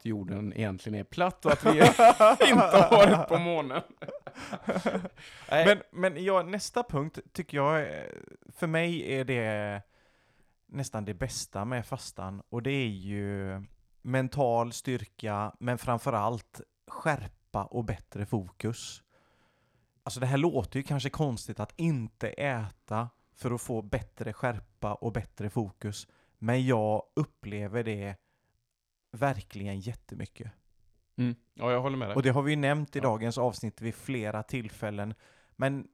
jorden egentligen är platt och att vi inte har varit på månen. men men ja, nästa punkt tycker jag, för mig är det nästan det bästa med fastan och det är ju mental styrka men framförallt skärpa och bättre fokus. Alltså det här låter ju kanske konstigt att inte äta för att få bättre skärpa och bättre fokus. Men jag upplever det verkligen jättemycket. Mm. Ja, jag håller med dig. Och det har vi ju nämnt i ja. dagens avsnitt vid flera tillfällen. Men